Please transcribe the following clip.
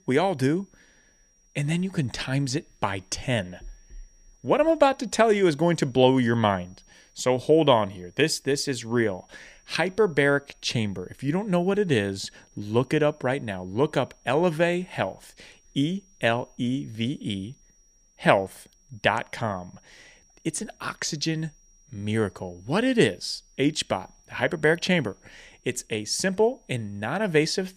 We all do. And then you can times it by ten. What I'm about to tell you is going to blow your mind. So hold on here. This this is real. Hyperbaric chamber. If you don't know what it is, look it up right now. Look up Elevate Health, E L E V E health.com It's an oxygen miracle what it is hbot the hyperbaric chamber it's a simple and non-invasive